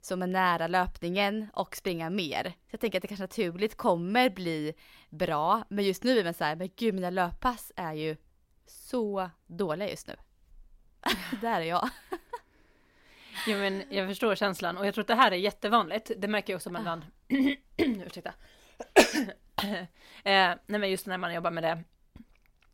som är nära löpningen och springa mer. Så jag tänker att det kanske naturligt kommer bli bra, men just nu är man så här, men gud mina löpas är ju så dåliga just nu. Där är jag. jo, men jag förstår känslan och jag tror att det här är jättevanligt. Det märker jag också ah. medan ursäkta. eh, nej men just när man jobbar med det